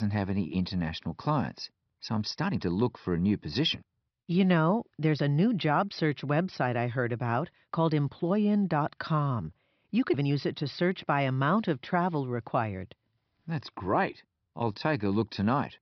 have any international clients, so I'm starting to look for a new position. You know, there's a new job search website I heard about called employin.com. You can even use it to search by amount of travel required. That's great. I'll take a look tonight.